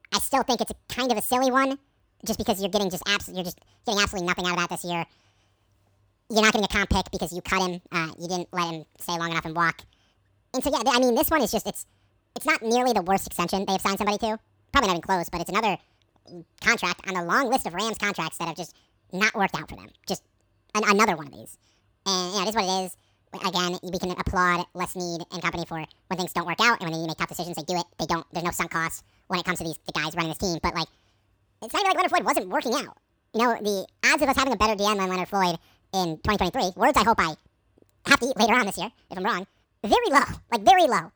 I still think it's a kind of a silly one just because you're getting just abs- you're just getting absolutely nothing out of that this year. You're not getting a comp pick because you cut him. Uh, You didn't let him stay long enough and walk, and so yeah. They, I mean, this one is just—it's—it's it's not nearly the worst extension they have signed somebody to, probably not even close. But it's another contract on the long list of Rams contracts that have just not worked out for them. Just an, another one of these, and you know it is what it is. Again, we can applaud less Need and company for when things don't work out, and when they need to make tough decisions, they do it. They don't. There's no sunk cost when it comes to these the guys running this team. But like, it's not even like Leonard Floyd wasn't working out. You know the odds of us having a better DN than Leonard Floyd in 2023. Words I hope I have to eat later on this year if I'm wrong. Very low like very low